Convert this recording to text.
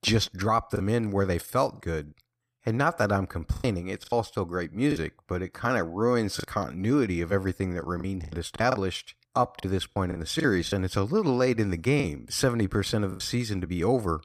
just dropped them in where they felt good. And not that I'm complaining, it's all still great music, but it kind of ruins the continuity of everything that Ramin had established. Up to this point in the series, and it's a little late in the game, 70% of the season to be over,